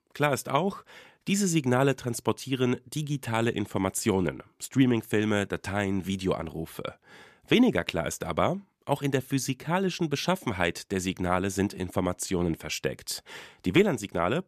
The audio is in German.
Klar ist auch, diese Signale transportieren digitale Informationen. Streaming-Filme, Dateien, Videoanrufe. Weniger klar ist aber. Auch in der physikalischen Beschaffenheit der Signale sind Informationen versteckt. Die WLAN-Signale